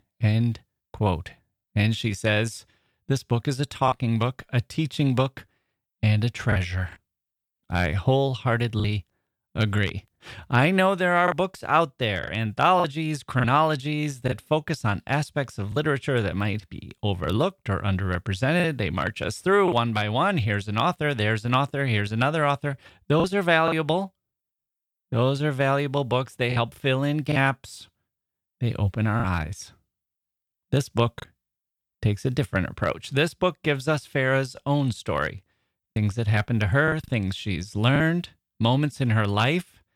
End quote." And she says, "This book is a talking book, a teaching book, and a treasure." I wholeheartedly agree. I know there are books out there, anthologies, chronologies that focus on aspects of literature that might be overlooked or underrepresented. They march us through one by one. here's an author, there's an author, here's another author. Those are valuable. Those are valuable books. They help fill in gaps. They open our eyes. This book takes a different approach. This book gives us Farah's own story things that happened to her, things she's learned, moments in her life